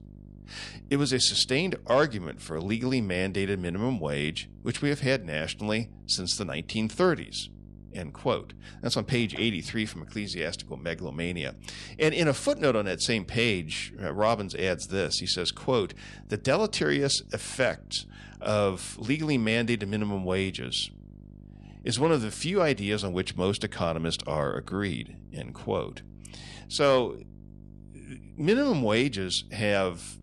It was a sustained argument for a legally mandated minimum wage, which we have had nationally since the 1930s. End quote. That's on page 83 from Ecclesiastical Megalomania. And in a footnote on that same page, Robbins adds this. He says, quote, the deleterious effect of legally mandated minimum wages is one of the few ideas on which most economists are agreed. End quote. So, Minimum wages have